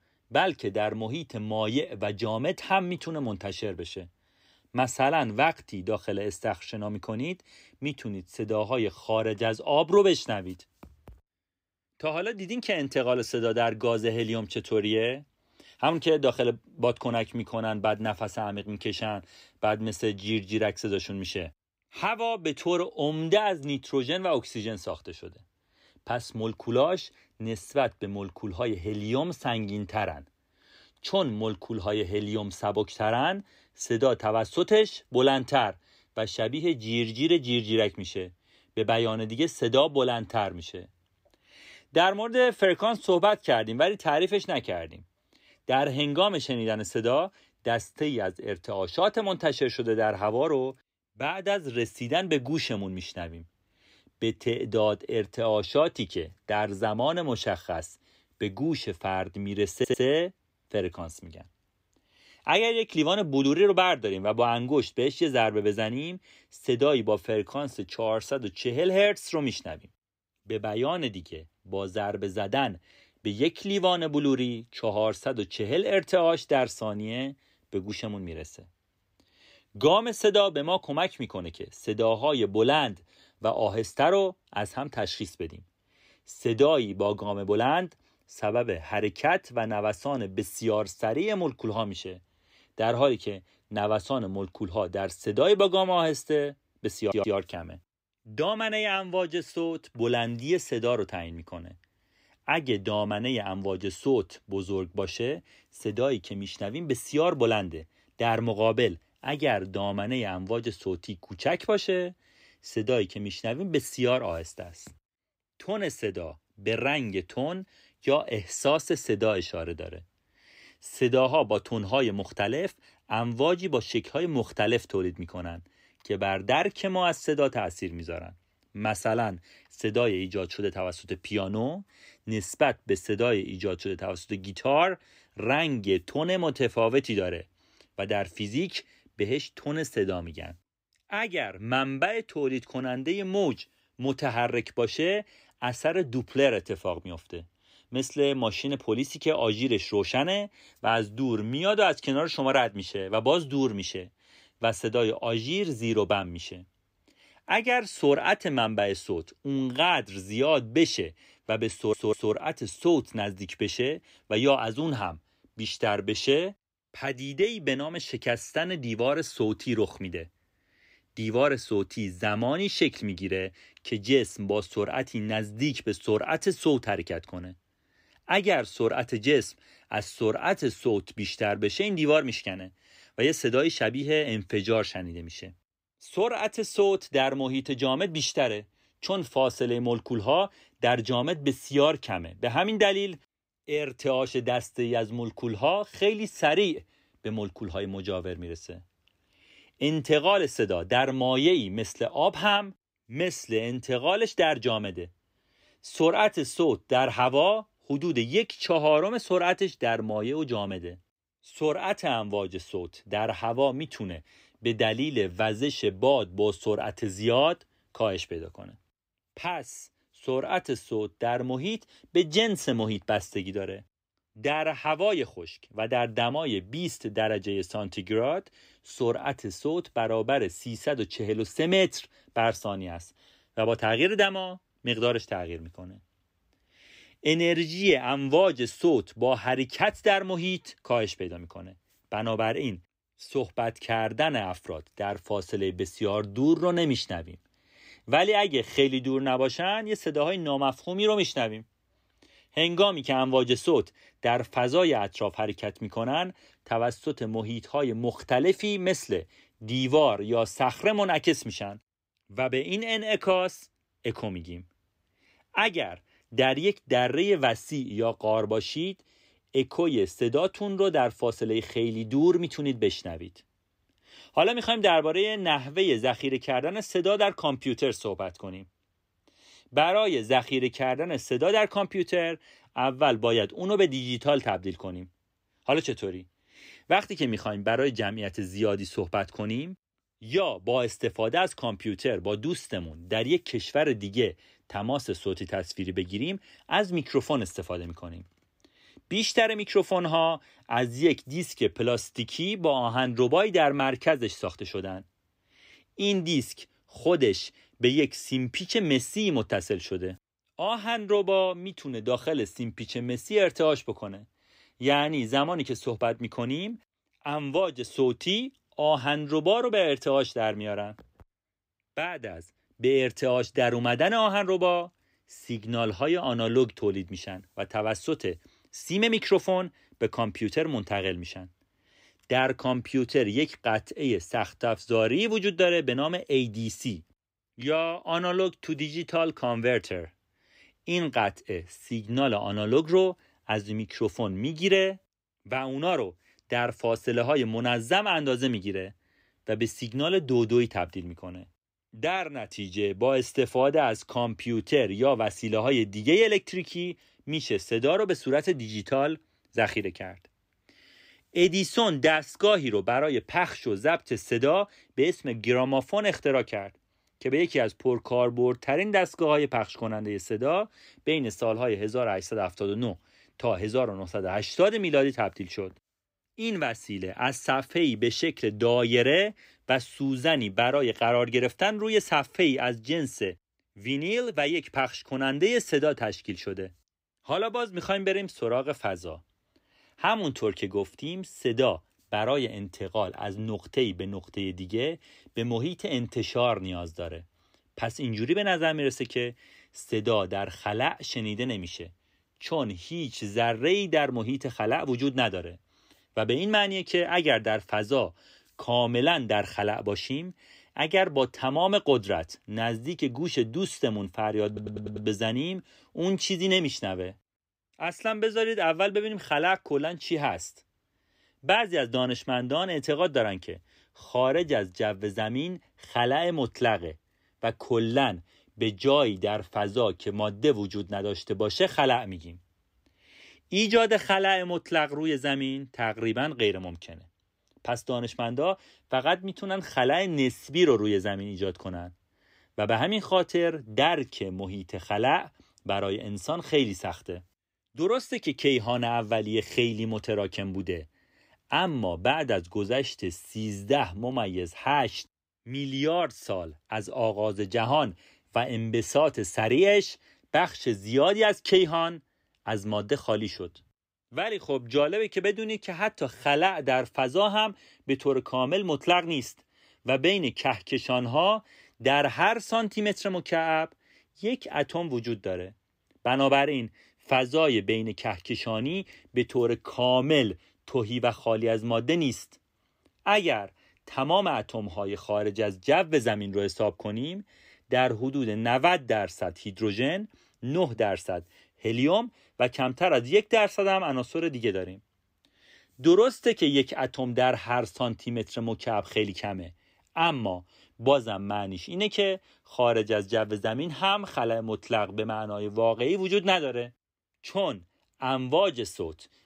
بلکه در محیط مایع و جامد هم میتونه منتشر بشه مثلا وقتی داخل استخر شنا میکنید میتونید صداهای خارج از آب رو بشنوید تا حالا دیدین که انتقال صدا در گاز هلیوم چطوریه؟ همون که داخل باد کنک میکنن بعد نفس عمیق میکشن بعد مثل جیر جیرک صداشون میشه هوا به طور عمده از نیتروژن و اکسیژن ساخته شده پس ملکولاش نسبت به ملکولهای هلیوم سنگین ترن چون ملکولهای هلیوم سبک ترن صدا توسطش بلندتر و شبیه جیرجیر جیرجیرک جیر, جیر, جیر میشه به بیان دیگه صدا بلندتر میشه در مورد فرکانس صحبت کردیم ولی تعریفش نکردیم در هنگام شنیدن صدا دسته ای از ارتعاشات منتشر شده در هوا رو بعد از رسیدن به گوشمون میشنویم به تعداد ارتعاشاتی که در زمان مشخص به گوش فرد میرسه فرکانس میگن اگر یک لیوان بلوری رو برداریم و با انگشت بهش یه ضربه بزنیم صدایی با فرکانس 440 هرتز رو میشنویم به بیان دیگه با ضربه زدن به یک لیوان بلوری 440 ارتعاش در ثانیه به گوشمون میرسه گام صدا به ما کمک میکنه که صداهای بلند و آهسته رو از هم تشخیص بدیم صدایی با گام بلند سبب حرکت و نوسان بسیار سریع ملکول ها میشه در حالی که نوسان ملکول ها در صدای با گام آهسته بسیار کمه دامنه امواج صوت بلندی صدا رو تعیین میکنه اگه دامنه امواج صوت بزرگ باشه صدایی که میشنویم بسیار بلنده در مقابل اگر دامنه امواج صوتی کوچک باشه صدایی که میشنویم بسیار آهسته است تون صدا به رنگ تون یا احساس صدا اشاره داره صداها با تنهای مختلف امواجی با شکلهای مختلف تولید میکنن که بر درک ما از صدا تأثیر میذارن مثلا صدای ایجاد شده توسط پیانو نسبت به صدای ایجاد شده توسط گیتار رنگ تون متفاوتی داره و در فیزیک بهش تون صدا میگن اگر منبع تولید کننده موج متحرک باشه اثر دوپلر اتفاق میفته مثل ماشین پلیسی که آژیرش روشنه و از دور میاد و از کنار شما رد میشه و باز دور میشه و صدای آژیر زیر و بم میشه اگر سرعت منبع صوت اونقدر زیاد بشه و به سرعت صوت نزدیک بشه و یا از اون هم بیشتر بشه ای به نام شکستن دیوار صوتی رخ میده. دیوار صوتی زمانی شکل میگیره که جسم با سرعتی نزدیک به سرعت صوت حرکت کنه. اگر سرعت جسم از سرعت صوت بیشتر بشه این دیوار میشکنه و یه صدای شبیه انفجار شنیده میشه. سرعت صوت در محیط جامد بیشتره چون فاصله ملکول در جامد بسیار کمه به همین دلیل ارتعاش دسته از ملکول خیلی سریع به ملکول مجاور میرسه انتقال صدا در مایعی مثل آب هم مثل انتقالش در جامده سرعت صوت در هوا حدود یک چهارم سرعتش در مایع و جامده سرعت امواج صوت در هوا میتونه به دلیل وزش باد با سرعت زیاد کاهش پیدا کنه پس سرعت صوت در محیط به جنس محیط بستگی داره در هوای خشک و در دمای 20 درجه سانتیگراد سرعت صوت برابر 343 متر بر ثانیه است و با تغییر دما مقدارش تغییر میکنه انرژی امواج صوت با حرکت در محیط کاهش پیدا میکنه بنابراین صحبت کردن افراد در فاصله بسیار دور رو نمیشنویم ولی اگه خیلی دور نباشن یه صداهای نامفهومی رو میشنویم هنگامی که امواج صوت در فضای اطراف حرکت میکنن توسط محیط های مختلفی مثل دیوار یا صخره منعکس میشن و به این انعکاس اکو میگیم اگر در یک دره وسیع یا غار باشید اکوی صداتون رو در فاصله خیلی دور میتونید بشنوید. حالا میخوایم درباره نحوه ذخیره کردن صدا در کامپیوتر صحبت کنیم. برای ذخیره کردن صدا در کامپیوتر اول باید اونو به دیجیتال تبدیل کنیم. حالا چطوری؟ وقتی که میخوایم برای جمعیت زیادی صحبت کنیم یا با استفاده از کامپیوتر با دوستمون در یک کشور دیگه تماس صوتی تصویری بگیریم از میکروفون استفاده میکنیم. بیشتر میکروفون ها از یک دیسک پلاستیکی با آهن در مرکزش ساخته شدن این دیسک خودش به یک سیمپیچ مسی متصل شده آهن میتونه داخل سیمپیچ مسی ارتعاش بکنه یعنی زمانی که صحبت میکنیم امواج صوتی آهن رو به ارتعاش در میارن بعد از به ارتعاش در اومدن آهن سیگنال های آنالوگ تولید میشن و توسط سیم میکروفون به کامپیوتر منتقل میشن در کامپیوتر یک قطعه سخت افزاری وجود داره به نام ADC یا آنالوگ تو دیجیتال Converter. این قطعه سیگنال آنالوگ رو از میکروفون میگیره و اونا رو در فاصله های منظم اندازه میگیره و به سیگنال دودویی تبدیل میکنه در نتیجه با استفاده از کامپیوتر یا وسیله های دیگه الکتریکی میشه صدا را به صورت دیجیتال ذخیره کرد ادیسون دستگاهی رو برای پخش و ضبط صدا به اسم گرامافون اختراع کرد که به یکی از پرکاربردترین دستگاه های پخش کننده صدا بین سالهای های 1879 تا 1980 میلادی تبدیل شد این وسیله از صفحه‌ای به شکل دایره و سوزنی برای قرار گرفتن روی صفحه‌ای از جنس وینیل و یک پخش کننده صدا تشکیل شده حالا باز میخوایم بریم سراغ فضا همونطور که گفتیم صدا برای انتقال از نقطه به نقطه دیگه به محیط انتشار نیاز داره پس اینجوری به نظر میرسه که صدا در خلع شنیده نمیشه چون هیچ ذره در محیط خلع وجود نداره و به این معنیه که اگر در فضا کاملا در خلع باشیم اگر با تمام قدرت نزدیک گوش دوستمون فریاد بزنیم اون چیزی نمیشنوه اصلا بذارید اول ببینیم خلق کلا چی هست بعضی از دانشمندان اعتقاد دارن که خارج از جو زمین خلع مطلقه و کلا به جایی در فضا که ماده وجود نداشته باشه خلع میگیم ایجاد خلع مطلق روی زمین تقریبا غیر ممکنه پس دانشمندا فقط میتونن خلع نسبی رو روی زمین ایجاد کنن و به همین خاطر درک محیط خلع برای انسان خیلی سخته درسته که کیهان اولیه خیلی متراکم بوده اما بعد از گذشت 13 ممیز 8 میلیارد سال از آغاز جهان و انبساط سریعش بخش زیادی از کیهان از ماده خالی شد ولی خب جالبه که بدونی که حتی خلع در فضا هم به طور کامل مطلق نیست و بین کهکشانها در هر سانتیمتر مکعب یک اتم وجود داره بنابراین فضای بین کهکشانی به طور کامل توهی و خالی از ماده نیست اگر تمام اتم های خارج از جو زمین رو حساب کنیم در حدود 90 درصد هیدروژن 9 درصد هلیوم و کمتر از 1 درصد هم عناصر دیگه داریم درسته که یک اتم در هر سانتی متر مکعب خیلی کمه اما بازم معنیش اینه که خارج از جو زمین هم خلأ مطلق به معنای واقعی وجود نداره چون امواج صوت